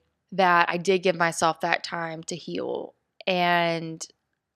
that i did give myself that time to heal and